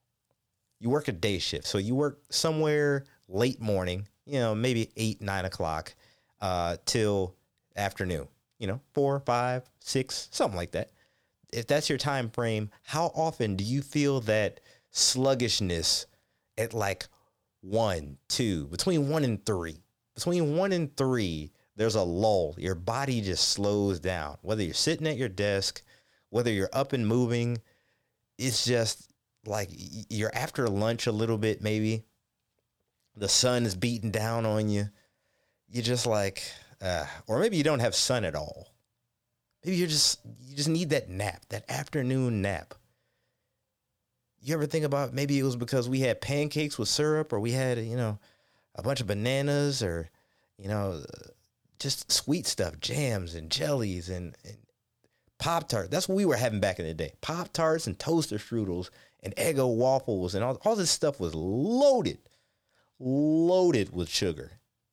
You work a day shift, so you work somewhere late morning, you know, maybe eight nine o'clock uh, till afternoon, you know, four five six something like that. If that's your time frame, how often do you feel that sluggishness at like? one two between one and three between one and three there's a lull your body just slows down whether you're sitting at your desk whether you're up and moving it's just like you're after lunch a little bit maybe the sun is beating down on you you're just like uh, or maybe you don't have sun at all maybe you just you just need that nap that afternoon nap you ever think about maybe it was because we had pancakes with syrup or we had, you know, a bunch of bananas or you know, just sweet stuff, jams and jellies and, and pop tarts. That's what we were having back in the day. Pop tarts and toaster strudels and eggo waffles and all all this stuff was loaded loaded with sugar.